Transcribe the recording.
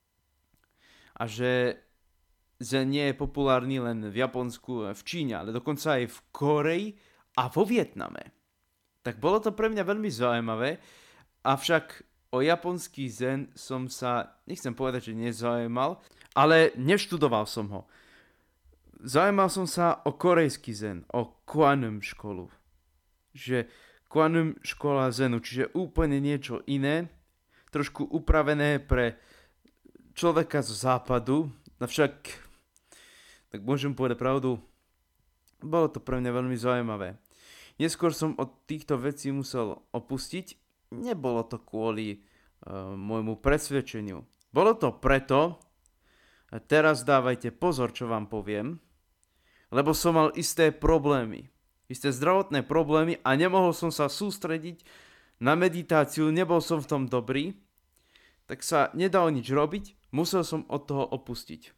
A že Zen nie je populárny len v Japonsku, v Číne, ale dokonca aj v Koreji a vo Vietname. Tak bolo to pre mňa veľmi zaujímavé. Avšak o japonský Zen som sa, nechcem povedať, že nezaujímal, ale neštudoval som ho. Zaujímal som sa o korejský Zen, o Kwanym školu. Že. Quanum Škola Zenu, čiže úplne niečo iné, trošku upravené pre človeka z západu. na však, tak môžem povedať pravdu, bolo to pre mňa veľmi zaujímavé. Neskôr som od týchto vecí musel opustiť, nebolo to kvôli e, môjmu presvedčeniu. Bolo to preto, a teraz dávajte pozor, čo vám poviem, lebo som mal isté problémy. Isté zdravotné problémy a nemohol som sa sústrediť na meditáciu, nebol som v tom dobrý, tak sa nedalo nič robiť, musel som od toho opustiť.